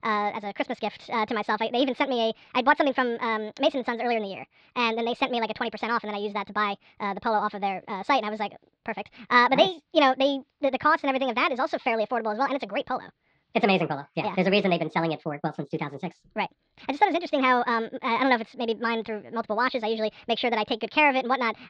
uh, as a Christmas gift uh, to myself. I, they even sent me a. I had bought something from um, Mason and Sons earlier in the year, and then they sent me like a twenty percent off, and then I used that to buy uh, the polo off of their uh, site, and I was like, perfect. Uh, but nice. they, you know, they. The, the cost and everything of that is also fairly affordable as well and it's a great polo it's amazing polo yeah. yeah there's a reason they've been selling it for well since 2006 right i just thought it was interesting how um i don't know if it's maybe mine through multiple washes i usually make sure that i take good care of it and whatnot